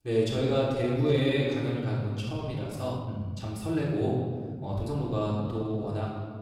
네, 저희가 대구에 강연을 가는 건 처음이라서 음. 참 설레고 어, 동성로가 또 워낙